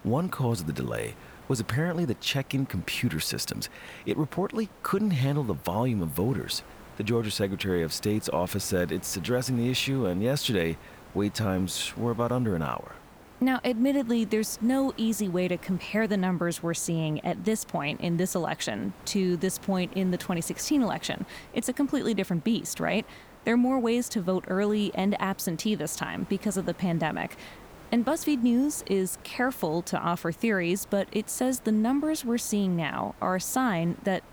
One cause of the delay was apparently the check in computer systems. It reportedly couldn't handle the volume of voters. The Georgia Secretary of State's office said it's addressing the issue, and yesterday, wait times were about under an hour. Now, admittedly, there's no easy way to compare the numbers we're seeing at this point in this election to this point in the 2016 election. It's a completely different beast, right? There are more ways to vote early and absentee this time because of the pandemic. And BuzzFeed News is careful to offer theories, but it says the numbers we're seeing now are a sign that